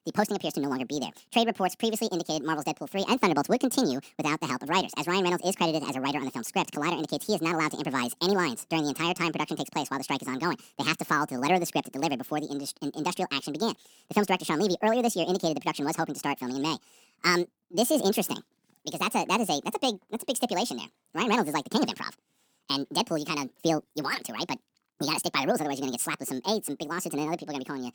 The posting appears to no longer be there. Trade reports previously indicated Marvel's Deadpool 3 and Thunderbolts would continue without the help of writers. As Ryan Reynolds is credited as a writer on the film's script, Collider indicates he is not allowed to improvise any lines during the entire time production takes place while the strike is ongoing. They have to follow to the letter of the script delivered before the industrial action began. The film's director Sean Levy earlier this year indicated the production was hoping to start filming in May. Um this is interesting because that's a that is a that's a big that's a big stipulation there. Ryan Reynolds is like the king of improv. And Deadpool you kind of feel you want him to, right? But you got to stick by the rules otherwise you're going to get slapped with some a some big lawsuits and then other people are going to be calling you